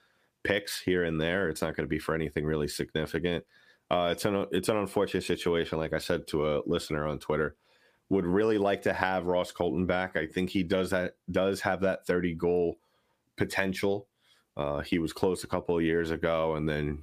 picks here and there it's not going to be for anything really significant uh it's an it's an unfortunate situation like i said to a listener on twitter would really like to have Ross Colton back i think he does that does have that 30 goal potential uh he was close a couple of years ago and then